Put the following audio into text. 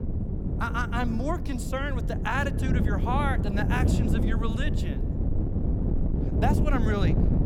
I, I, I'm more concerned with the attitude of your heart than the actions of your religion. That's what I'm really